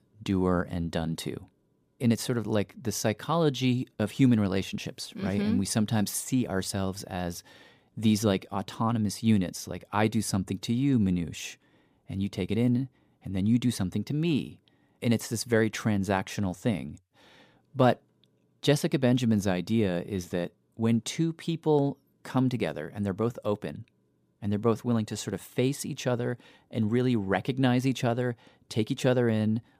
Doer and Done To. And it's sort of like the psychology of human relationships, right? Mm-hmm. And we sometimes see ourselves as these like autonomous units like i do something to you manush and you take it in and then you do something to me and it's this very transactional thing but jessica benjamin's idea is that when two people come together and they're both open and they're both willing to sort of face each other and really recognize each other take each other in